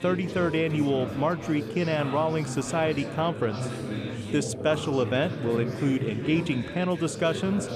33rd Annual Marjorie Kinnan Rawlings Society Conference. This special event will include engaging panel discussions,